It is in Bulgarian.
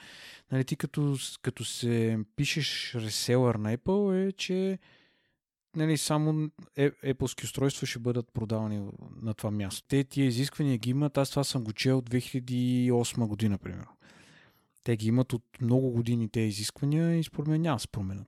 Нали, ти като, като се пишеш реселър на Apple е, че нали, само Apple устройства ще бъдат продавани на това място. Те тия изисквания ги имат, аз това съм го чел от 2008 година, примерно. Те ги имат от много години тези изисквания и според мен